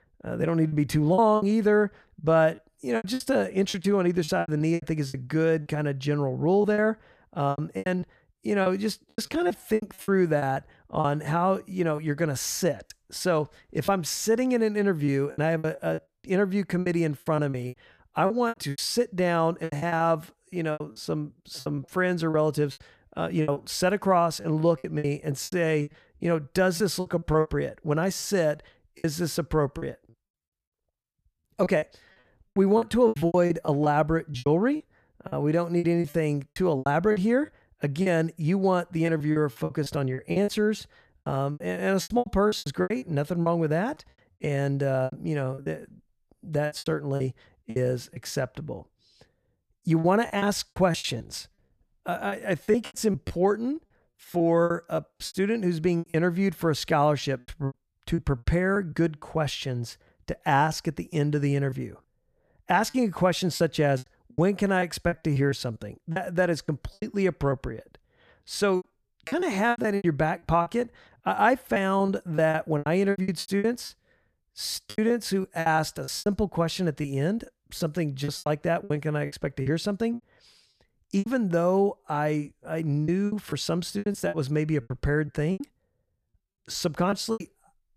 Uh, they don't need to be too long either. But you know, just an inch or two on either side of the knee, I think, is a good kind of general rule there. Um, and you know, just just kind of think through that on how you know you're going to sit. So if I'm sitting in an interview and I have a, a interview committee in front of me, I want to sit down and have you know some some friends or relatives, uh, you know, set across and look at me and say, you know, does this look appropriate? When I sit, is this appropriate? Okay, we want to avoid elaborate jewelry. Uh, we don't need anything too elaborate here. Again, you want the interviewer focused on your answers. Um, and, and a small purse is great, nothing wrong with that. And uh, you know that, that certainly is acceptable. You want to ask questions. I, I think it's important for a student who's being interviewed for a scholarship to, to prepare good questions to ask at the end of the interview. Asking a question such as, "When can I expect to hear something that that is completely appropriate. So kind of have that in your back pocket. I found that when I interviewed students, students who asked a simple question at the end, something just like that, when can I expect to hear something? Even though I I knew for some students that was maybe a prepared thing, subconsciously,